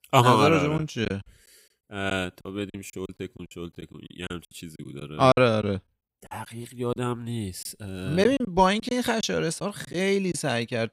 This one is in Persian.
آها نظر آره چیه؟ آه، تا بدیم شول تکون یه چیزی بود آره آره, دقیق یادم نیست آه... ببین با اینکه این, این خشایار اسار خیلی سعی